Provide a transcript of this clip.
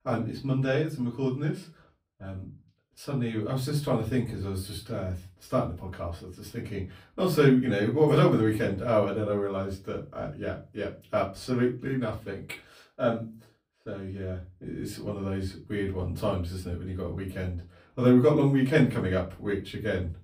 um it's monday as i'm recording this um suddenly i was just trying to think as i was just uh, starting the podcast i was just thinking also you know what have i done with the weekend oh and then i realized that uh, yeah yeah absolutely nothing um so yeah it's one of those weird one times, isn't it? When you've got a weekend, although we've got a long weekend coming up, which again